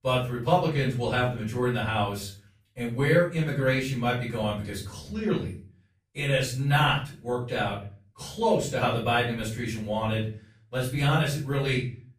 but the Republicans will have the majority in the House and where immigration might be going because clearly it has not worked out close to how the Biden administration wanted. Let's be honest, it really